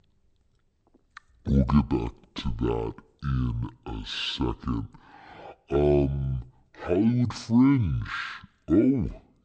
We'll get back to that in a second. Um, Hollywood Fringe. Oh,